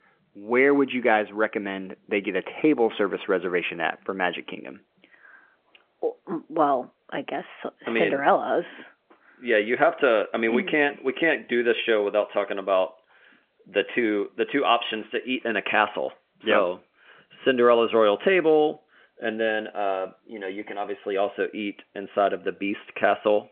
where would you guys recommend they get a table service reservation at for Magic Kingdom? Well, I guess Cinderella's. Yeah, you have to I mean we can't we can't do this show without talking about the two the two options to eat in a castle. So yep. Cinderella's Royal Table and then uh you know you can obviously also eat inside of the Beast Castle